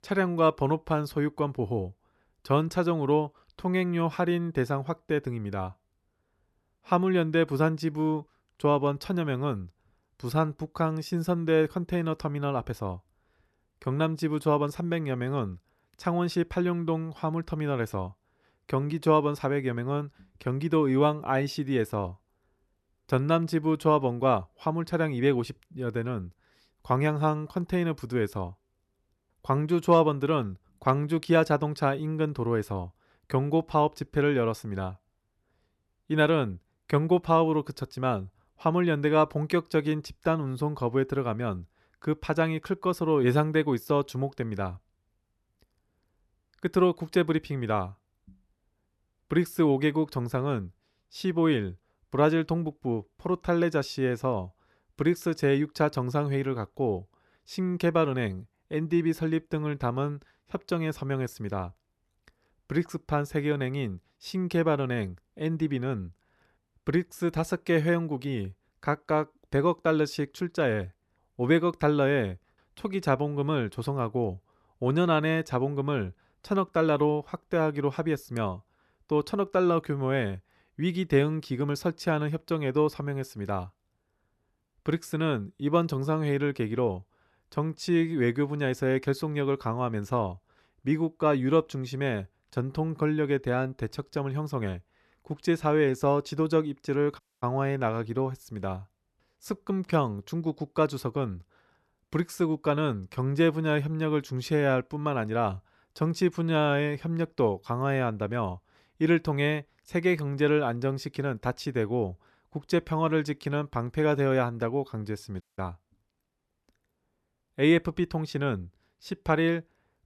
차량과 번호판 소유권 보호, 전차정으로 통행료 할인 대상 확대 등입니다. 화물연대 부산지부 조합원 1000여 명은 부산 북항 신선대 컨테이너 터미널 앞에서, 경남지부 조합원 300여 명은 창원시 팔룡동 화물터미널에서, 경기 조합원 400여 명은 경기도 의왕 ICD에서, 전남지부 조합원과 화물차량 250여대는 광양항 컨테이너 부두에서, 광주 조합원들은 광주 기아 자동차 인근 도로에서 경고파업 집회를 열었습니다. 이날은 경고파업으로 그쳤지만 화물연대가 본격적인 집단 운송 거부에 들어가면 그 파장이 클 것으로 예상되고 있어 주목됩니다. 끝으로 국제브리핑입니다. 브릭스 5개국 정상은 15일 브라질 동북부 포르탈레자시에서 브릭스 제6차 정상회의를 갖고 신개발은행 NDB 설립 등을 담은 협정에 서명했습니다. 브릭스판 세계은행인 신개발은행 NDB는 브릭스 5개 회원국이 각각 100억 달러씩 출자해 500억 달러의 초기 자본금을 조성하고 5년 안에 자본금을 1000억 달러로 확대하기로 합의했으며 또 1000억 달러 규모의 위기 대응 기금을 설치하는 협정에도 서명했습니다. 브릭스는 이번 정상회의를 계기로 정치, 외교 분야에서의 결속력을 강화하면서 미국과 유럽 중심의 전통 권력에 대한 대척점을 형성해 국제 사회에서 지도적 입지를 강화해 나가기로 했습니다. 습금형 중국 국가주석은 브릭스 국가는 경제 분야의 협력을 중시해야 할 뿐만 아니라 정치 분야의 협력도 강화해야 한다며 이를 통해 세계 경제를 안정시키는 다이 되고 국제 평화를 지키는 방패가 되어야 한다고 강조했습니다. AFP 통신은 18일